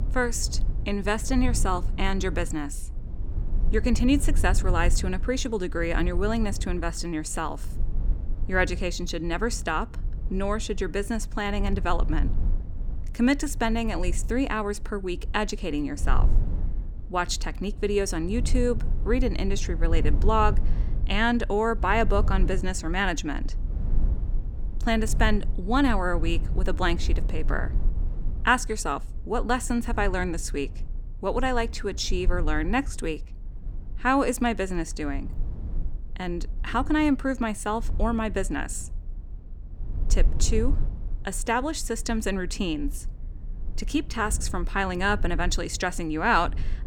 First, invest in yourself and your business. Your continued success relies to an appreciable degree on your willingness to invest in yourself. Your education should never stop, nor should your business planning and development. Commit to spending at least 3 hours per week educating yourself watch technique videos on youtube read an industry related blog and or buy a book on business or management plan to spend 1 hour a week with a blank sheet of paper ask yourself what lessons have i learned this week what would i like to achieve or learn next week how is my business doing and how can i improve myself or my business tip 2 establish systems and routines to keep tasks from piling up and eventually stressing you out,